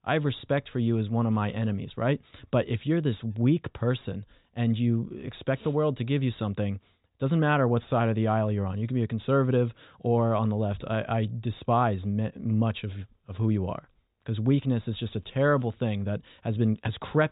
I have respect for you as one of my enemies, right? But if you're this weak person and you expect the world to give you something, it doesn't matter what side of the aisle you're on. You can be a conservative or on the left. I, I despise me- much of of who you are because weakness is just a terrible thing that has been has